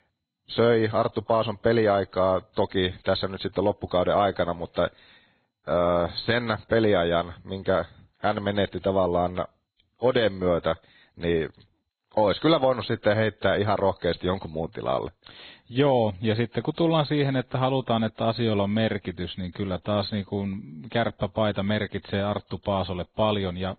Söi Arttu Paason peliaikaa, toki tässä nyt sitten loppukauden aikana, mutta sen peliajan, minkä hän menetti tavallaan oden myötä, niin olisi kyllä voinut sitten heittää ihan rohkeasti jonkun muun tilalle. Joo, ja sitten kun tullaan siihen, että halutaan, että asioilla on merkitys, niin kyllä taas niin kuin kärppäpaita merkitsee Arttu Paasolle paljon. Ja